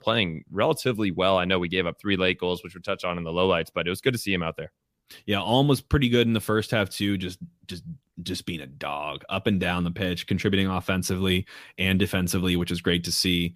playing relatively well. I know we gave up three late goals, which we we'll touch on in the low lights But it was good to see him out there. Yeah, Alm was pretty good in the first half too. Just, just, just being a dog up and down the pitch, contributing offensively and defensively, which is great to see.